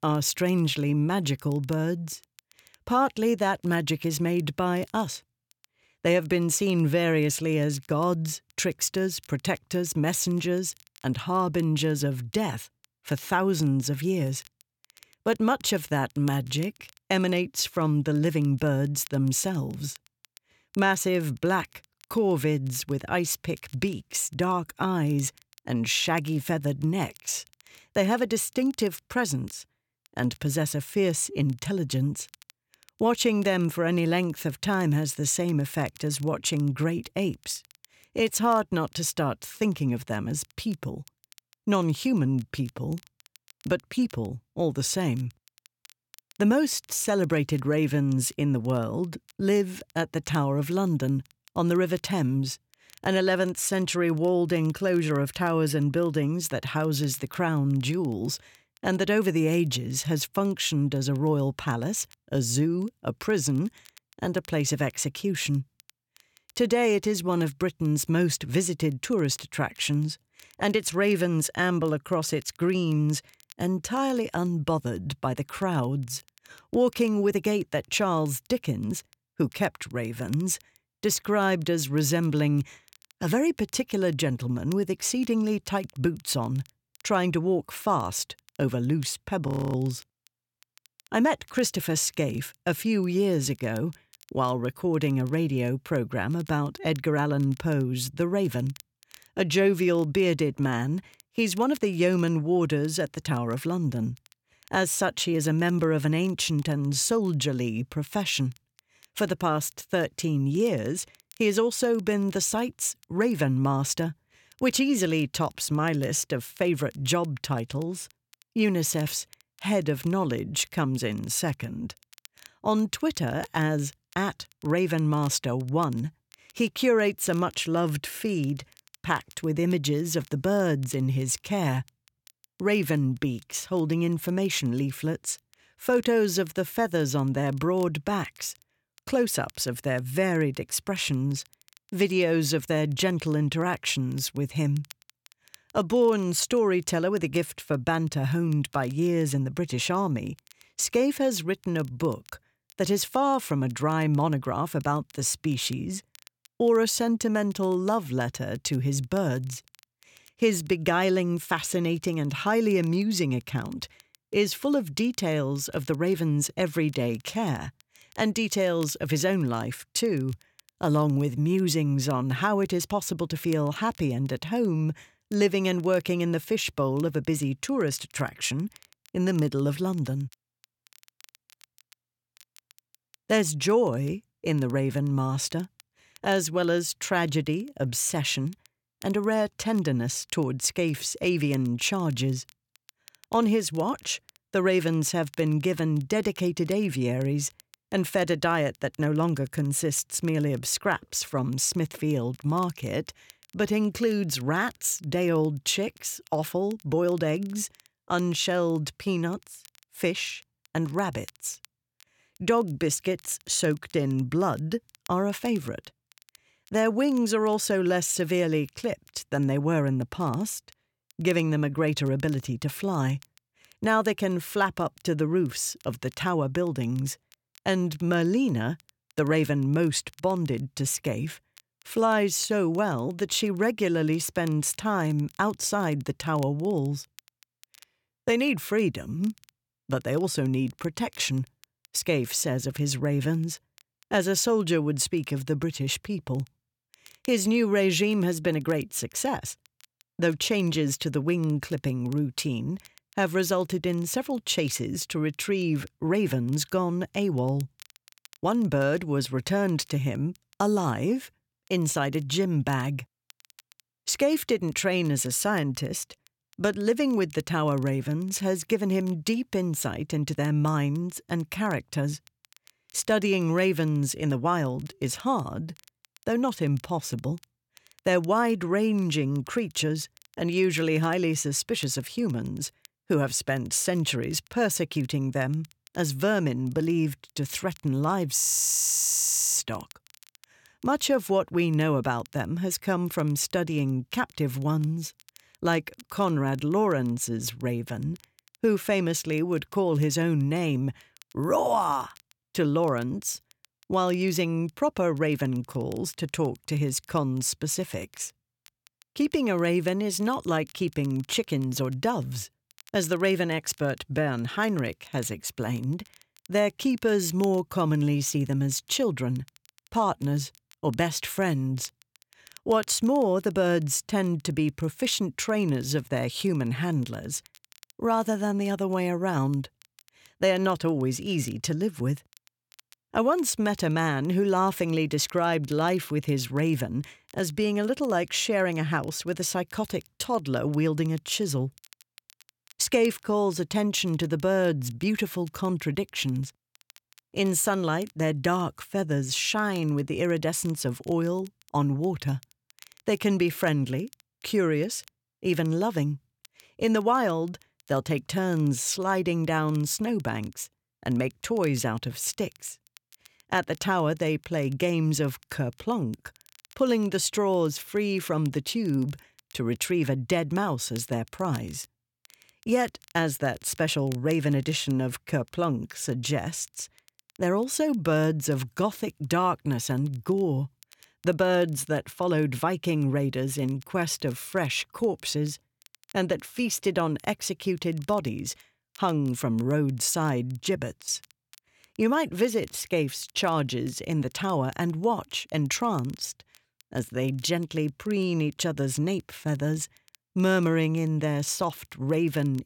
are strangely magical birds. Partly that magic is made by us. They have been seen variously as gods, tricksters, protectors, messengers, and harbingers of death for thousands of years. But much of that magic emanates from the living birds themselves. Massive black Corvids with ice pick beaks, dark eyes, and shaggy feathered necks. They have a distinctive presence and possess a fierce intelligence. Watching them for any length of time has the same effect as watching great apes. It's hard not to start thinking of them as people, non human people, but people all the same. The most celebrated ravens in the world live at the Tower of London. On the River Thames, an 11th century walled enclosure of towers and buildings that houses the crown jewels, and that over the ages has functioned as a royal palace, a zoo, a prison, and a place of execution. Today it is one of Britain's most visited tourist attractions, and its ravens amble across its greens entirely unbothered by the crowds, walking with a gait that Charles Dickens, who kept ravens, described as resembling a very particular gentleman with exceedingly tight boots on, trying to walk fast over loose pebbles. I met Christopher Scaife a few years ago while recording a radio programme about Edgar Allan Poe's The Raven. A jovial bearded man, he's one of the yeoman warders at the Tower of London. As such, he is a member of an ancient and soldierly profession. For the past thirteen years, he has also been the site's raven master which easily tops my list of favorite job titles UNICEF's head of knowledge comes in second on twitter as @ravenmaster1 he curates a much loved feed packed with images of the birds in his care raven beaks holding information leaflets photos of the feathers on their broad backs Close ups of their varied expressions, videos of their gentle interactions with him. A born storyteller with a gift for banter honed by years in the British Army, Scaife has written a book that is far from a dry monograph about the species or a sentimental love letter to his birds. His beguiling, fascinating, and highly amusing account is full of details of the ravens' everyday care. And details of his own life, too, along with musings on how it is possible to feel happy and at home living and working in the fishbowl of a busy tourist attraction in the middle of London. There's joy in the Raven Master, as well as tragedy, obsession, and a rare tenderness toward Scaife's avian charges. On his watch, the ravens have been given dedicated aviaries and fed a diet that no longer consists merely of scraps from Smithfield Market, but includes rats, day old chicks, offal, boiled eggs, unshelled peanuts, fish, and rabbits. Dog biscuits soaked in blood are a favourite. Their wings are also less severely clipped than they were in the past, giving them a greater ability to fly. Now they can flap up to the roofs of the Tower buildings. And Merlina, the raven most bonded to Scaife, flies so well that she regularly spends time outside the tower walls. They need freedom, but they also need protection, Scaife says of his ravens, as a soldier would speak of the British people. His new regime has been a great success, though changes to the wing clipping routine, have resulted in several chases to retrieve ravens gone AWOL. One bird was returned to him, alive, inside a gym bag. Scaife didn't train as a scientist, but living with the tower ravens has given him deep insight into their minds and characters. Studying ravens in the wild is hard, though not impossible. They're wide ranging creatures and usually highly suspicious of humans who have spent centuries persecuting them as vermin believed to threaten livestock much of what we know about them has come from studying captive ones like conrad lawrence's raven who famously would call his own name roar to lawrence while using proper raven calls to talk to his conspecifics keeping a raven is not like keeping chickens or doves as the raven expert Bern Heinrich has explained, their keepers more commonly see them as children, partners, or best friends. What's more, the birds tend to be proficient trainers of their human handlers, rather than the other way around. They are not always easy to live with. I once met a man who laughingly described life with his raven as being a little like sharing a house with a psychotic toddler wielding a chisel. Scaife calls attention to the bird's beautiful contradictions. In sunlight, their dark feathers shine with the iridescence of oil on water. They can be friendly, curious, even loving. In the wild, they'll take turns sliding down snowbanks and make toys out of sticks. At the tower, they play games of kerplunk, pulling the straws free from the tube to retrieve a dead mouse as their prize. Yet, as that special raven edition of Kerplunk suggests, there are also birds of Gothic darkness and gore-the birds that followed Viking raiders in quest of fresh corpses, and that feasted on executed bodies hung from roadside gibbets. You might visit Scaife's charges in the Tower and watch entranced, as they gently preen each other's nape feathers, Murmuring in their soft raven